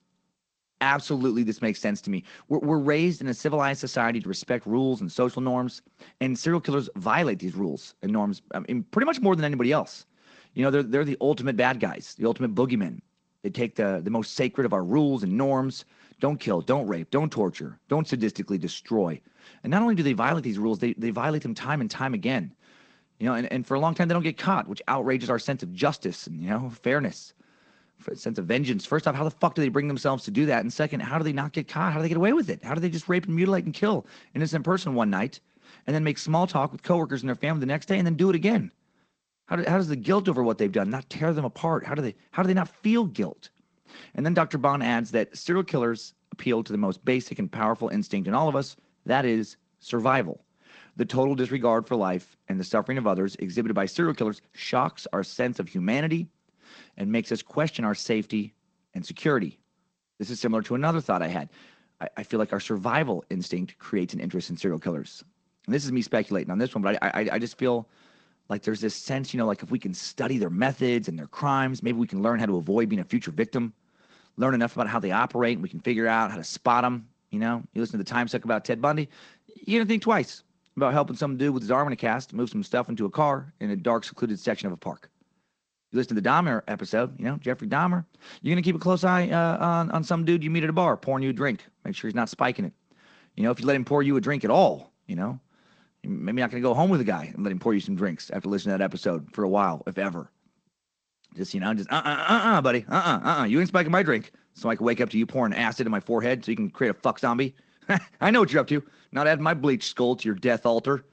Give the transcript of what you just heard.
Absolutely. This makes sense to me. We're, we're raised in a civilized society to respect rules and social norms and serial killers violate these rules and norms I mean, pretty much more than anybody else. You know, they're, they're the ultimate bad guys, the ultimate boogeymen. They take the, the most sacred of our rules and norms. Don't kill, don't rape, don't torture, don't sadistically destroy. And not only do they violate these rules, they, they violate them time and time again, you know, and, and for a long time, they don't get caught, which outrages our sense of justice and you know fairness. Sense of vengeance. First off, how the fuck do they bring themselves to do that? And second, how do they not get caught? How do they get away with it? How do they just rape and mutilate and kill an innocent person one night and then make small talk with coworkers and their family the next day and then do it again? How, do, how does the guilt over what they've done not tear them apart? How do, they, how do they not feel guilt? And then Dr. Bond adds that serial killers appeal to the most basic and powerful instinct in all of us that is, survival. The total disregard for life and the suffering of others exhibited by serial killers shocks our sense of humanity. And makes us question our safety and security. This is similar to another thought I had. I, I feel like our survival instinct creates an interest in serial killers. And this is me speculating on this one, but I, I, I just feel like there's this sense, you know, like if we can study their methods and their crimes, maybe we can learn how to avoid being a future victim, learn enough about how they operate, and we can figure out how to spot them. You know, you listen to the Time Suck about Ted Bundy, you're going to think twice about helping some dude with his arm in a cast move some stuff into a car in a dark, secluded section of a park. You listen to the Dahmer episode, you know, Jeffrey Dahmer. You're going to keep a close eye uh, on, on some dude you meet at a bar pouring you a drink. Make sure he's not spiking it. You know, if you let him pour you a drink at all, you know, you're maybe not going to go home with a guy and let him pour you some drinks after listening to that episode for a while, if ever. Just, you know, just uh uh-uh, uh uh uh, buddy. Uh uh-uh, uh uh, you ain't spiking my drink so I can wake up to you pouring acid in my forehead so you can create a fuck zombie. I know what you're up to. Not add my bleach skull to your death altar.